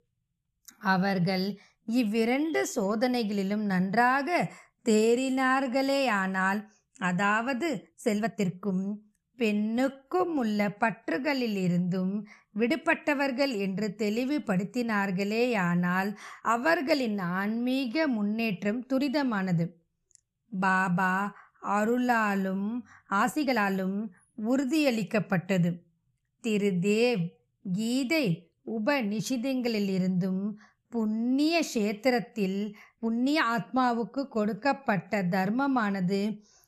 அவர்கள் இவ்விரண்டு சோதனைகளிலும் நன்றாக தேறினார்களேயானால் அதாவது செல்வத்திற்கும் பெண்ணுக்கும் உள்ள பற்றுகளிலிருந்தும் விடுபட்டவர்கள் என்று தெளிவுபடுத்தினார்களேயானால் அவர்களின் ஆன்மீக முன்னேற்றம் துரிதமானது பாபா அருளாலும் ஆசிகளாலும் உறுதியளிக்கப்பட்டது திருதேவ் கீதை உப நிஷிதங்களிலிருந்தும் கொடுக்கப்பட்ட தர்மமானது